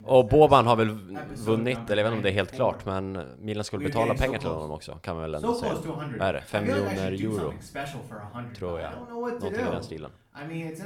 och Boban har väl vunnit, eller jag vet inte om det är helt klart, men Milan skulle betala pengar till honom också, kan man väl ändå säga. Vad är det? 5 miljoner euro, tror jag. Någonting i den stilen.